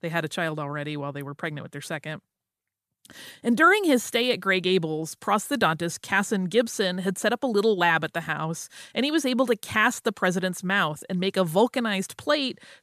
They had a child already while they were pregnant with their second. And during his stay at Grey Gables, prosthodontist Cassin Gibson had set up a little lab at the house, and he was able to cast the president's mouth and make a vulcanized plate